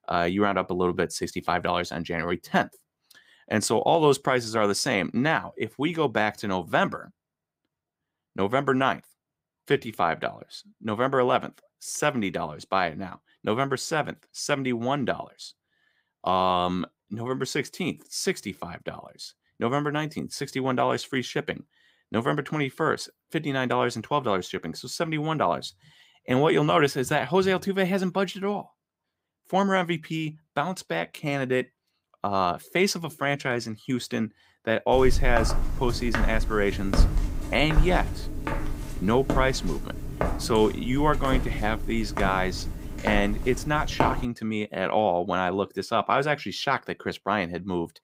Uh, you round up a little bit, $65 on January 10th. And so all those prices are the same. Now, if we go back to November, November 9th, $55. November 11th, $70. Buy it now. November 7th, $71. Um, November 16th, $65. November 19th, $61 free shipping. November twenty first, fifty nine dollars and twelve dollars shipping, so seventy one dollars. And what you'll notice is that Jose Altuve hasn't budged at all. Former MVP, bounce back candidate, uh, face of a franchise in Houston that always has postseason aspirations, and yet no price movement. So you are going to have these guys, and it's not shocking to me at all when I look this up. I was actually shocked that Chris Bryan had moved.